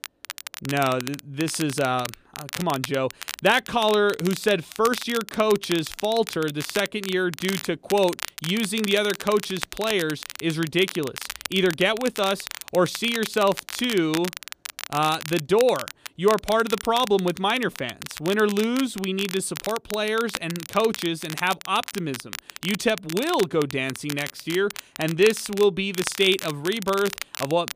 no, th- this is. Uh, uh, come on, Joe. That caller who said first year coaches falter the second year due to, quote, using the other coaches' players is ridiculous. Either get with us or see yourself to uh, the door. You are part of the problem with minor fans. Win or lose, we need to support players and coaches and have optimism. UTEP will go dancing next year, and this will be the state of rebirth of what